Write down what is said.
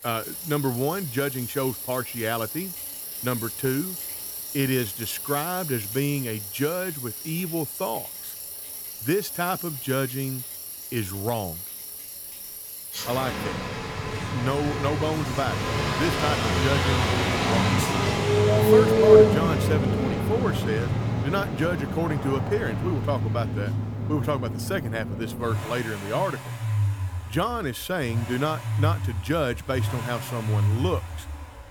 uh, number one judging shows partiality number two it is described as being a judge with evil thoughts. this type of judging is wrong i like that no no bones about it this type of judging is wrong the first part of john seven twenty four says do not judge according to appearance we will talk about that we will talk about the second half of this verse later in the article john is saying do not not to judge based on how someone looks.